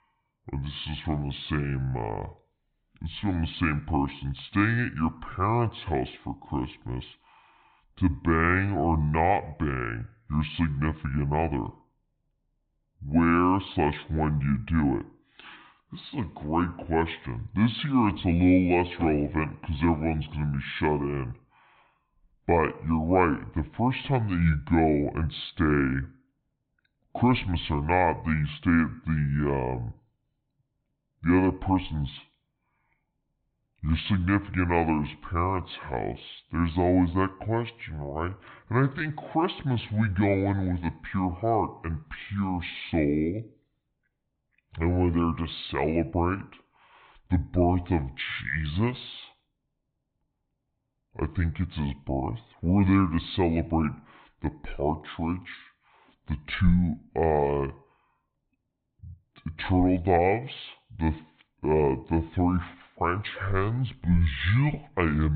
This is from the same uh, this is from the same person. Staying at your parents' house for Christmas, to bang or not bang your significant other? Where slash when do you do it? This is a great question. This year it's a little less relevant because everyone's going to be shut in but you're right the first time that you go and stay christmas or not that you stay at the um, the other person's your significant other's parents house there's always that question right and i think christmas we go in with a pure heart and pure soul and we're there to celebrate the birth of jesus i think it's his birth we're there to celebrate the partridge the two uh Turtle doves, the, uh, the three French hens. Bonjour, I am